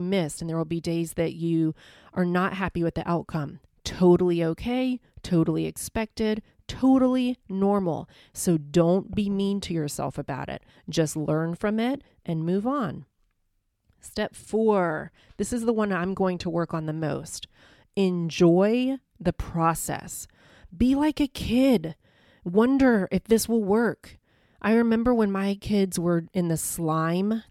missed and there will be days that you. Are not happy with the outcome. Totally okay, totally expected, totally normal. So don't be mean to yourself about it. Just learn from it and move on. Step four this is the one I'm going to work on the most. Enjoy the process. Be like a kid. Wonder if this will work. I remember when my kids were in the slime